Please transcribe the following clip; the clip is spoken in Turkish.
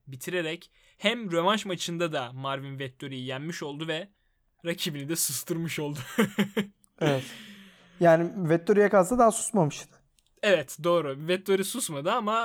bitirerek hem revanş maçında da Marvin Vettori'yi yenmiş oldu ve Rakibini de susturmuş oldu Evet Yani Vettori'ye kalsa daha susmamıştı Evet doğru Vettori susmadı ama